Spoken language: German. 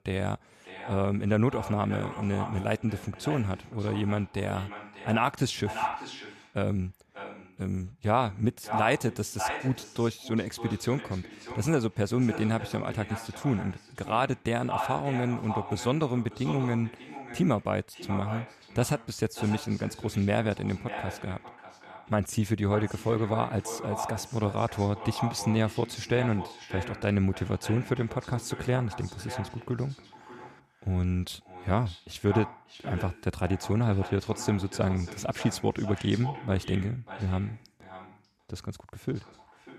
der ähm, in der Notaufnahme eine, eine leitende Funktion hat, oder jemand, der ein Schiff ähm, ähm, ja, mitleitet, dass das gut durch so eine Expedition kommt. Das sind also Personen, mit denen habe ich im Alltag nichts zu tun. Und gerade deren Erfahrungen unter besonderen Bedingungen Teamarbeit zu machen, das hat bis jetzt für mich einen ganz großen Mehrwert in dem Podcast gehabt. Mein Ziel für die heutige Folge war, als als Gastmoderator dich ein bisschen näher vorzustellen und vielleicht auch deine Motivation für den Podcast zu klären. Ich denke, das ist uns gut gelungen. Und ja, ich würde Einfach der Tradition halber wird ja trotzdem sozusagen das Abschiedswort übergeben, weil ich denke, wir haben das ganz gut gefüllt.